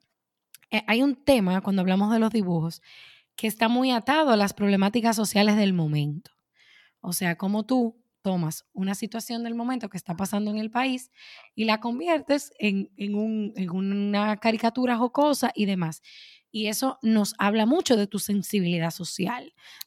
Eh, hay un tema cuando hablamos de los dibujos que está muy atado a las problemáticas sociales del momento. O sea, como tú tomas una situación del momento que está pasando en el país y la conviertes en, en, un, en una caricatura jocosa y demás. Y eso nos habla mucho de tu sensibilidad social,